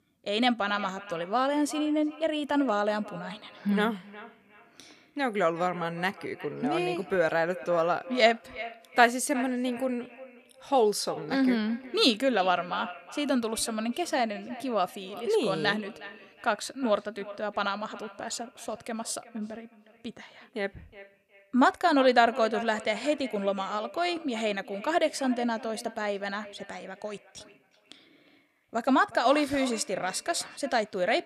Einen panamahattu oli vaaleansininen ja riitan vaalean punainen. No. Ne on kyllä ollut varmaan näkyy, kun ne niin. on niinku pyöräillyt tuolla. Jep. Tai siis semmoinen niinku wholesome näky. Mm-hmm. Niin, kyllä varmaan. Siitä on tullut semmoinen kesäinen kiva fiilis, niin. kun on nähnyt kaksi nuorta tyttöä panamahatut päässä sotkemassa ympäri pitäjää. Jep. Matkaan oli tarkoitus lähteä heti kun loma alkoi, ja heinäkuun 18. päivänä se päivä koitti. Vaikka matka oli fyysisesti raskas, se taittui